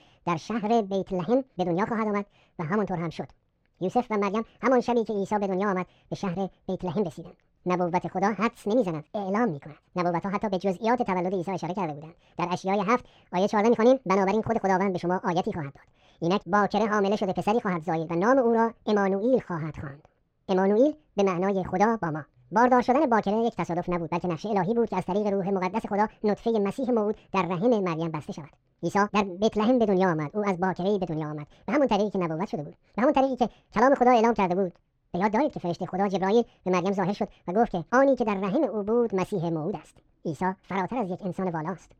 در شهر بیت لحم به دنیا خواهد آمد و همانطور هم شد یوسف و مریم همان شبی که عیسی به دنیا آمد به شهر بیت لحم رسیدند نبوت خدا حدس نمیزند اعلام می کند نبوتا حتی به جزئیات تولد عیسی اشاره کرده بودند در اشیای هفت آیه چارده می خوانیم بنابراین خود خداوند به شما آیتی خواهد داد اینک باکره حامله شده پسری خواهد زایید و نام او را امانوئیل خواهد خواند. امانوئیل به معنای خدا با ما باردار شدن باکره یک تصادف نبود بلکه نقشه الهی بود که از طریق روح مقدس خدا نطفه مسیح موعود در رحم مریم بسته شود عیسی در بیت لحم به دنیا آمد او از باکره به دنیا آمد به همون طریقی که نبوت شده بود به همون طریقی که کلام خدا اعلام کرده بود به یاد دارید که فرشته خدا جبرائیل به مریم ظاهر شد و گفت که آنی که در رحم او بود مسیح موعود است عیسی فراتر از یک انسان والاست